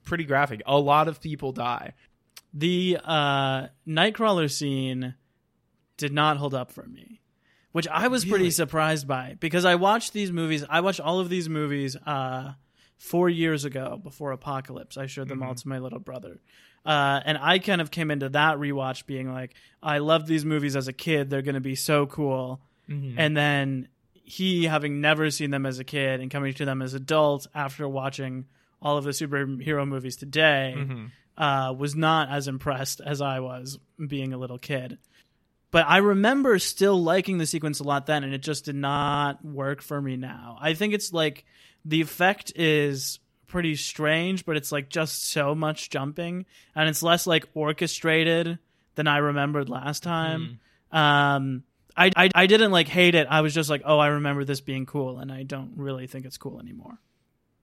pretty graphic. A lot of people die. The uh, Nightcrawler scene did not hold up for me. Which I was pretty really? surprised by because I watched these movies. I watched all of these movies uh, four years ago before Apocalypse. I showed them mm-hmm. all to my little brother. Uh, and I kind of came into that rewatch being like, I love these movies as a kid. They're going to be so cool. Mm-hmm. And then he, having never seen them as a kid and coming to them as adults after watching all of the superhero movies today, mm-hmm. uh, was not as impressed as I was being a little kid. But I remember still liking the sequence a lot then, and it just did not work for me now. I think it's like the effect is pretty strange, but it's like just so much jumping, and it's less like orchestrated than I remembered last time. Mm-hmm. Um, I didn't like hate it. I was just like, oh, I remember this being cool, and I don't really think it's cool anymore.